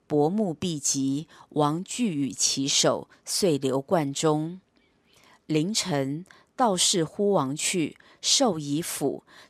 薄暮避集，王拒与其首，遂流观中。凌晨，道士呼王去，授以斧